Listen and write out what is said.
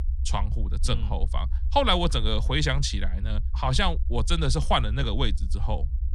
窗户的正后方、嗯。后来我整个回想起来呢，好像我真的是换了那个位置之后